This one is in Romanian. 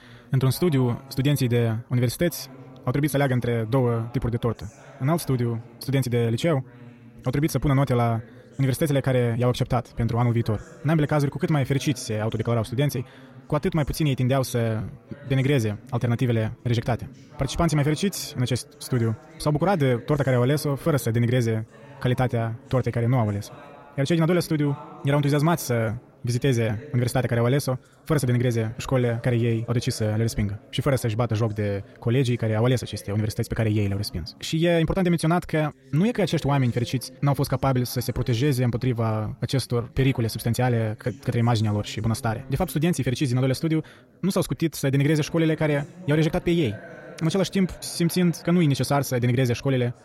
Într-un studiu, studenții de universități au trebuit să aleagă între două tipuri de tortă. În alt studiu, studenții de liceu au trebuit să pună note la universitățile care i-au acceptat pentru anul viitor. În ambele cazuri, cu cât mai fericiți se autodeclarau studenții, cu atât mai puțin ei tindeau să denegreze alternativele rejectate. Participanții mai fericiți în acest studiu s-au bucurat de torta care au ales-o fără să denigreze calitatea tortei care nu au ales-o. Iar cei din al doilea studiu erau entuziasmați să viziteze universitatea care au ales-o, fără să denigreze școlile care ei au decis să le respingă, și fără să-și bată joc de colegii care au ales aceste universități pe care ei le-au respins. Și e important de menționat că nu e că acești oameni fericiți. Nu au fost capabili să se protejeze împotriva acestor pericole substanțiale că- către imaginea lor și bunăstare. De fapt, studenții fericiți din al doilea studiu nu s-au scutit să denigreze școlile care i-au rejectat pe ei. În același timp simțind că nu e necesar să denigreze școlile